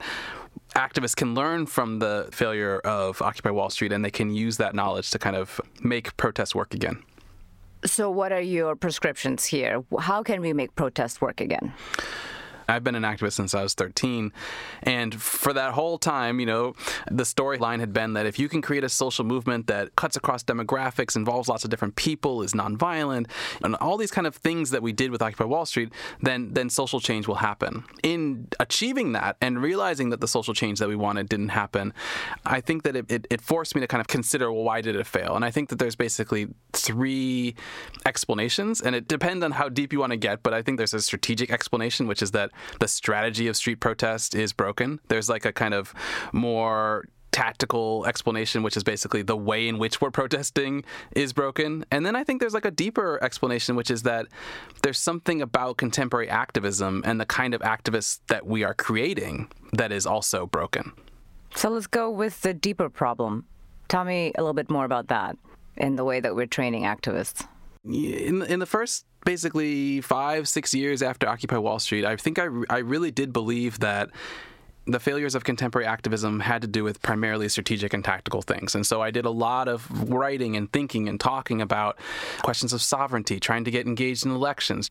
activists can learn from the failure of Occupy Wall Street and they can use that knowledge to kind of make protests work again. So what are your prescriptions here? How can we make protests work again? I've been an activist since I was 13. And for that whole time, you know, the storyline had been that if you can create a social movement that cuts across demographics, involves lots of different people, is nonviolent, and all these kind of things that we did with Occupy Wall Street, then then social change will happen. In achieving that and realizing that the social change that we wanted didn't happen, I think that it it forced me to kind of consider well, why did it fail? And I think that there's basically three explanations, and it depends on how deep you want to get, but I think there's a strategic explanation, which is that the strategy of street protest is broken. There's like a kind of more tactical explanation, which is basically the way in which we're protesting is broken. And then I think there's like a deeper explanation, which is that there's something about contemporary activism and the kind of activists that we are creating that is also broken. So let's go with the deeper problem. Tell me a little bit more about that in the way that we're training activists. In the first basically five, six years after Occupy Wall Street, I think I really did believe that the failures of contemporary activism had to do with primarily strategic and tactical things. And so I did a lot of writing and thinking and talking about questions of sovereignty, trying to get engaged in elections,